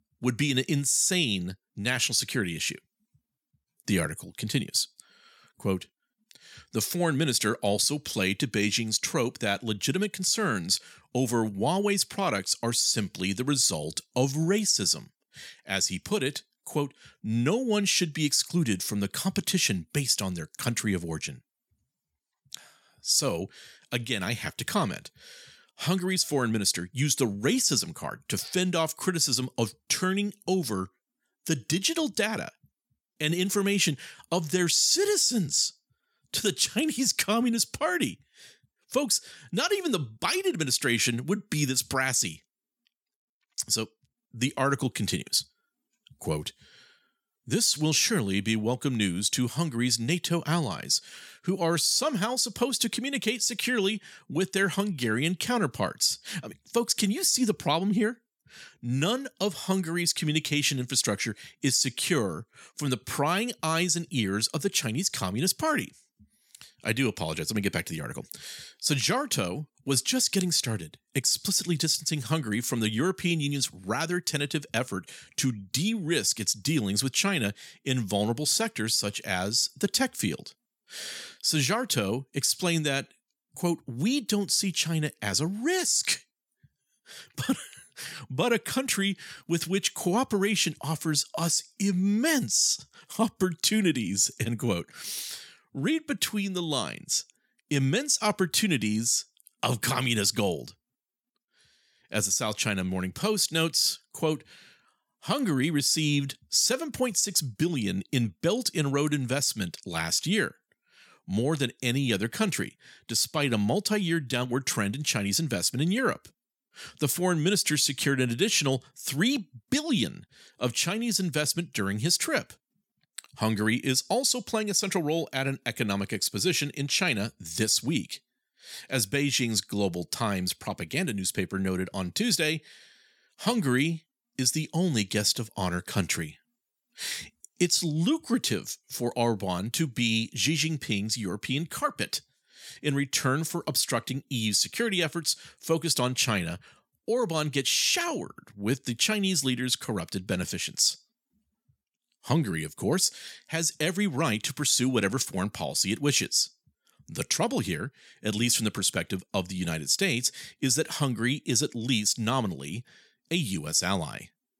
would be an insane national security issue the article continues quote the foreign minister also played to Beijing's trope that legitimate concerns over Huawei's products are simply the result of racism as he put it Quote, no one should be excluded from the competition based on their country of origin. So, again, I have to comment. Hungary's foreign minister used the racism card to fend off criticism of turning over the digital data and information of their citizens to the Chinese Communist Party. Folks, not even the Biden administration would be this brassy. So, the article continues. Quote, this will surely be welcome news to Hungary's NATO allies who are somehow supposed to communicate securely with their Hungarian counterparts. I mean, folks, can you see the problem here? None of Hungary's communication infrastructure is secure from the prying eyes and ears of the Chinese Communist Party. I do apologize. Let me get back to the article. So, Jarto was just getting started, explicitly distancing hungary from the european union's rather tentative effort to de-risk its dealings with china in vulnerable sectors such as the tech field. sajarto explained that, quote, we don't see china as a risk, but, but a country with which cooperation offers us immense opportunities, end quote. read between the lines. immense opportunities. Of communist gold. As the South China Morning Post notes, quote, Hungary received 7.6 billion in belt and road investment last year, more than any other country, despite a multi-year downward trend in Chinese investment in Europe. The foreign minister secured an additional 3 billion of Chinese investment during his trip. Hungary is also playing a central role at an economic exposition in China this week. As Beijing's Global Times propaganda newspaper noted on Tuesday, Hungary is the only guest of honor country. It's lucrative for Orban to be Xi Jinping's European carpet. In return for obstructing EU security efforts focused on China, Orban gets showered with the Chinese leader's corrupted beneficence. Hungary, of course, has every right to pursue whatever foreign policy it wishes. The trouble here, at least from the perspective of the United States, is that Hungary is at least nominally a U.S. ally.